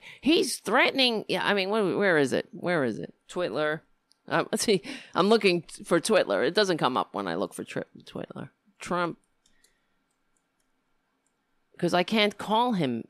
He's threatening. Yeah, I mean, where, where is it? Where is it? Twitler. let um, see. I'm looking for Twitler. It doesn't come up when I look for Tri- Twitler. Trump. Because I can't call him